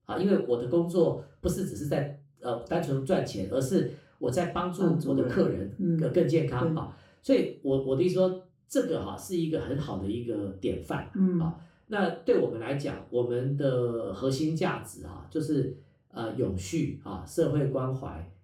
啊，因为我的工作不是只是在呃单纯赚钱，而是我在帮助我的客人更更健康哈、嗯嗯啊，所以，我我的意思说，这个哈、啊、是一个很好的一个典范啊,、嗯、啊。那对我们来讲，我们的核心价值哈、啊、就是呃永续啊，社会关怀。